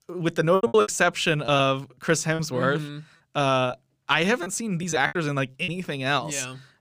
with the notable exception of chris hemsworth, mm-hmm. uh, i haven't seen these actors in like anything else. Yeah.